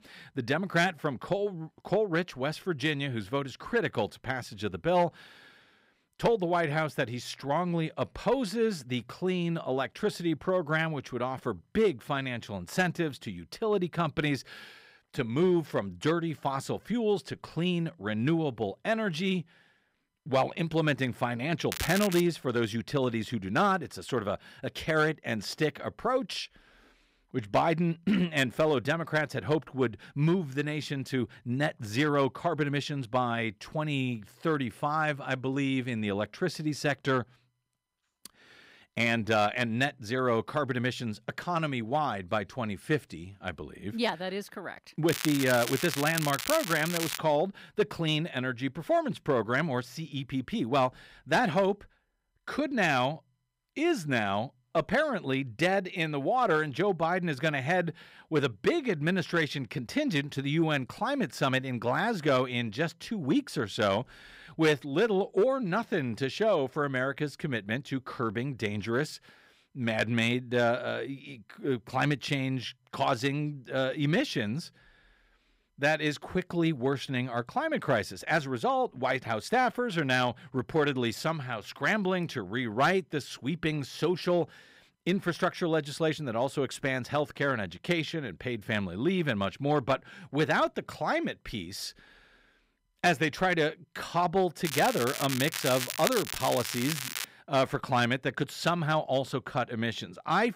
the Democrat from Coal Rich, West Virginia, whose vote is critical to passage of the bill, told the White House that he strongly opposes the clean electricity program, which would offer big financial incentives to utility companies to move from dirty fossil fuels to clean, renewable energy. While implementing financial penalties for those utilities who do not, it's a sort of a, a carrot and stick approach, which Biden and fellow Democrats had hoped would move the nation to net zero carbon emissions by 2035, I believe, in the electricity sector and uh, and net zero carbon emissions economy wide by 2050, I believe. Yeah, that is correct. with the uh, with this landmark program that was called the Clean Energy Performance Program or CEPP. Well, that hope could now is now. Apparently dead in the water, and Joe Biden is going to head with a big administration contingent to the UN climate summit in Glasgow in just two weeks or so, with little or nothing to show for America's commitment to curbing dangerous, man made uh, uh, climate change causing uh, emissions that is quickly worsening our climate crisis. as a result, white house staffers are now reportedly somehow scrambling to rewrite the sweeping social infrastructure legislation that also expands health care and education and paid family leave and much more. but without the climate piece, as they try to cobble together a mix of other policies uh, for climate that could somehow also cut emissions, i